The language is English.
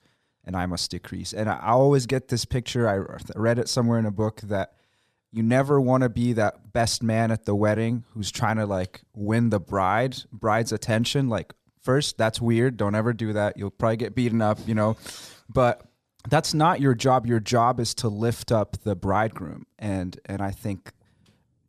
and I must decrease. And I always get this picture. I read it somewhere in a book that you never want to be that best man at the wedding who's trying to like win the bride, bride's attention like first that's weird don't ever do that you'll probably get beaten up you know but that's not your job your job is to lift up the bridegroom and and i think